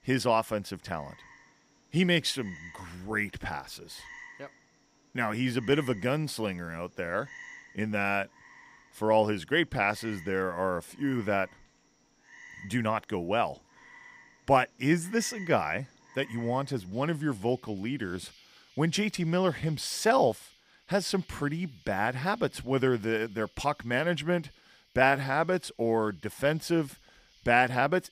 his offensive talent. He makes some great passes. Yep. Now he's a bit of a gunslinger out there in that. For all his great passes, there are a few that do not go well. But is this a guy that you want as one of your vocal leaders when JT Miller himself has some pretty bad habits, whether they're puck management bad habits or defensive bad habits?